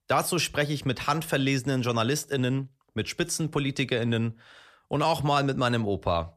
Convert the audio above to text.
Dazu spreche ich mit handverlesenen Journalistinnen, mit Spitzenpolitikerinnen und auch mal mit meinem Opa.